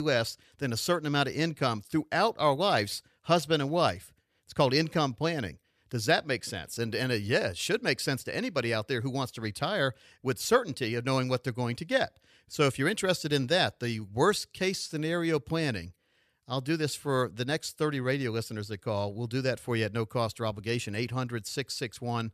less than a certain amount of income throughout our lives, husband and wife. It's called income planning. Does that make sense? And, and a, yeah, it should make sense to anybody out there who wants to retire with certainty of knowing what they're going to get. So if you're interested in that, the worst case scenario planning, I'll do this for the next 30 radio listeners that call. We'll do that for you at no cost or obligation, 800 661.